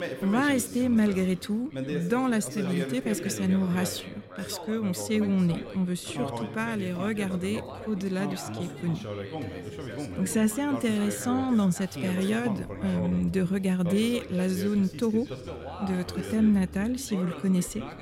on va rester malgré tout dans la stabilité parce que ça nous rassure, parce qu'on sait où on est. On ne veut surtout pas aller regarder au-delà de ce qui est connu. Donc c'est assez intéressant dans cette période euh, de regarder la zone taureau de votre thème natal, si vous le connaissez.